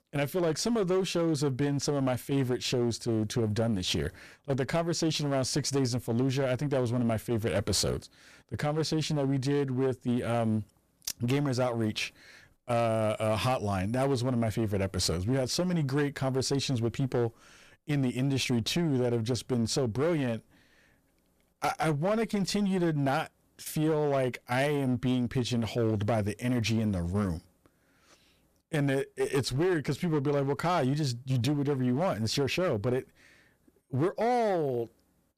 and I feel like some of those shows have been some of my favorite shows to to have done this year. Like the conversation around six days in Fallujah, I think that was one of my favorite episodes. The conversation that we did with the um, gamers outreach uh, uh, hotline that was one of my favorite episodes. We had so many great conversations with people in the industry too that have just been so brilliant. I, I want to continue to not. Feel like I am being pigeonholed by the energy in the room, and it, it's weird because people will be like, "Well, Kai, you just you do whatever you want, and it's your show." But it, we're all